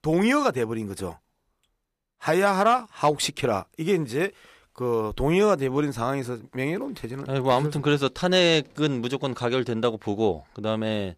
동의어가 돼버린 거죠. 하야하라 하옥시켜라 이게 이제. 그, 동의가 돼버린 상황에서 명예로운 퇴진을. 아니 뭐 아무튼 그래서 탄핵은 무조건 가결된다고 보고 그 다음에